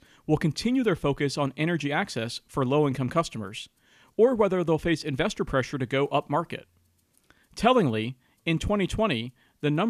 will continue their focus on energy access for low-income customers, or whether they'll face investor pressure to go upmarket. Tellingly. In 2020, the